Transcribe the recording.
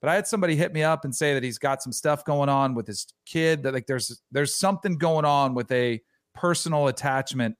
i had somebody hit me up and say that he's got some stuff going on with his kid that like there's there's something going on with a personal attachment